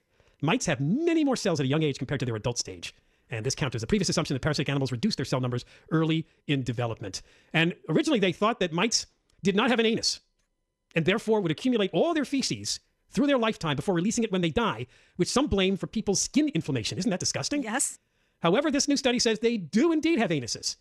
Mites have many more cells at a young age compared to their adult stage. And this counters the previous assumption that parasitic animals reduce their cell numbers early in development. And originally, they thought that mites did not have an anus and therefore would accumulate all their feces through their lifetime before releasing it when they die, which some blame for people's skin inflammation. Isn't that disgusting? Yes. However, this new study says they do indeed have anuses,